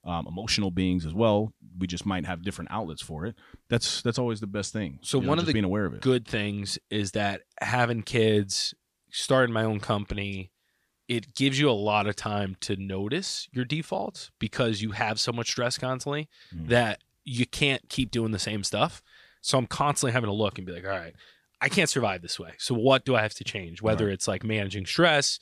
um, emotional beings as well, we just might have different outlets for it. That's that's always the best thing. So, you one know, of the being aware of it good things is that having kids, starting my own company, it gives you a lot of time to notice your defaults because you have so much stress constantly mm. that you can't keep doing the same stuff. So, I'm constantly having to look and be like, all right, I can't survive this way. So, what do I have to change? Whether right. it's like managing stress,